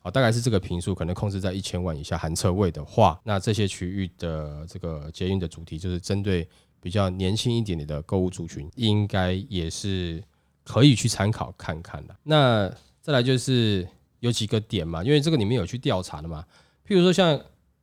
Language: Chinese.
，大概是这个平数，可能控制在一千万以下含车位的话，那这些区域的这个捷运的主题，就是针对比较年轻一点点的购物族群，应该也是可以去参考看看的。那再来就是有几个点嘛，因为这个里面有去调查的嘛，譬如说像